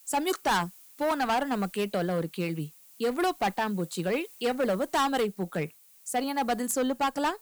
சம்யுக்தா போன வாரம் நம்ம கேட்டோல்ல ஒரு கேள்வி எவ்வளவு பட்டாம்பூச்சிகள் எவ்வளவு தாமரை பூக்கள் சரியான பதில் சொல்லு பாக்கலாம்